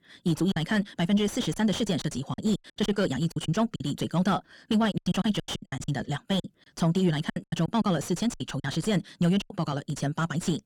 。以足以来看，百分之四十三的事件涉及华裔，这是各亚裔族群中比例最高的。另外，女性受害者是男性的两倍。从地域来看，加州报告了四千起仇亚事件，纽约州报告了一千八百起。